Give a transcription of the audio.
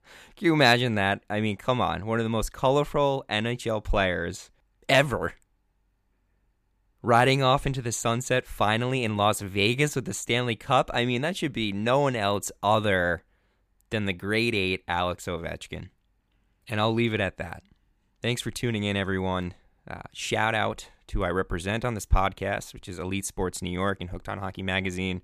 Can you imagine that? I mean, come on. One of the most colorful NHL players ever. Riding off into the sunset finally in Las Vegas with the Stanley Cup. I mean, that should be no one else other than the grade eight Alex Ovechkin. And I'll leave it at that thanks for tuning in everyone. Uh, shout out to who i represent on this podcast, which is elite sports new york and hooked on hockey magazine,